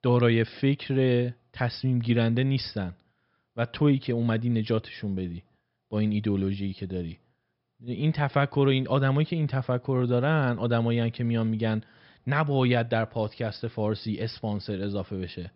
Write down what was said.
دارای فکر تصمیم گیرنده نیستن و تویی که اومدی نجاتشون بدی با این ایدئولوژی که داری این تفکر و این آدمایی که این تفکر رو دارن آدمایی که میان میگن نباید در پادکست فارسی اسپانسر اضافه بشه